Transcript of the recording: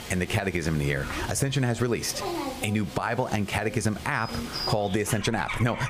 and the catechism in the year. Ascension has released a new Bible and catechism app called the Ascension app. No,